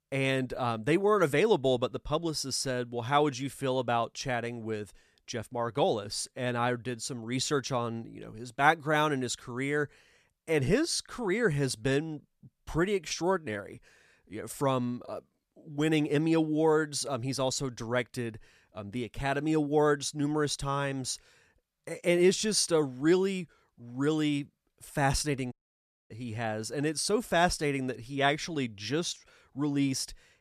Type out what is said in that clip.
and um, they weren't available. But the publicist said, "Well, how would you feel about chatting with Jeff Margolis?" And I did some research on you know his background and his career, and his career has been pretty extraordinary. You know, from uh, winning Emmy awards, um, he's also directed. Um, the academy awards numerous times and it's just a really really fascinating that he has and it's so fascinating that he actually just released